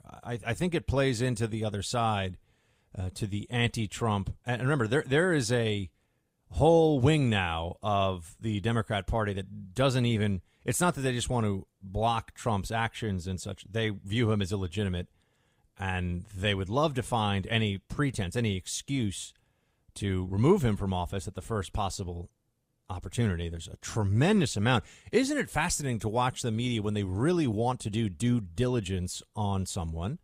I, I think it plays into the other side uh, to the anti Trump. And remember, there, there is a whole wing now of the Democrat Party that doesn't even, it's not that they just want to block Trump's actions and such. They view him as illegitimate and they would love to find any pretense, any excuse. To remove him from office at the first possible opportunity. There's a tremendous amount, isn't it? Fascinating to watch the media when they really want to do due diligence on someone.